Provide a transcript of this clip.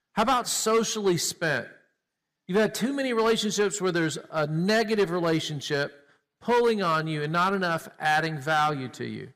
How about socially spent? You've had too many relationships where there's a negative relationship pulling on you and not enough adding value to you.